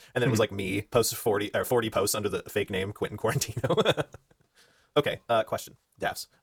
And then it mm-hmm. was like me post 40 or 40 posts under the fake name Quentin Quarantino. okay. Uh, question. Dafs.